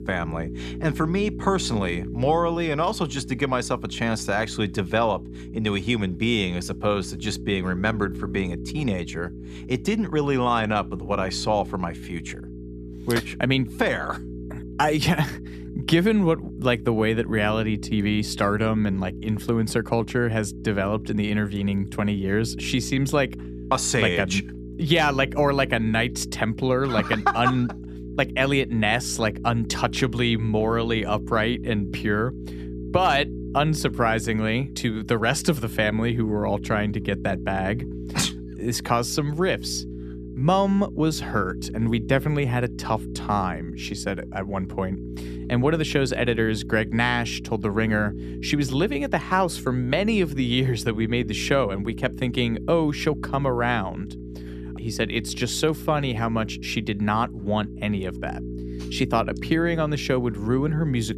family, and for me personally, morally, and also just to give myself a chance to actually develop into a human being, as opposed to just being remembered for being a teenager." It didn't really line up with what I saw for my future. Which I mean, fair. I yeah, given what like the way that reality TV stardom and like influencer culture has developed in the intervening 20 years, she seems like a sage. Like a, yeah, like, or like a Knight's Templar, like an un like Elliot Ness, like untouchably morally upright and pure. But unsurprisingly, to the rest of the family who were all trying to get that bag, this caused some riffs. Mum was hurt, and we definitely had a tough time, she said at one point. And one of the show's editors, Greg Nash, told The ringer she was living at the house for many of the years that we made the show, and we kept thinking, oh, she'll come around. He said, "It's just so funny how much she did not want any of that. She thought appearing on the show would ruin her music